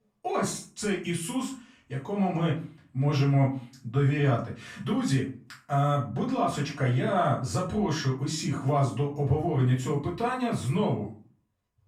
ось цей Ісус, якому ми можемо довіряти. Друзі, будь ласочка, я запрошую усіх вас до обговорення цього питання. Знову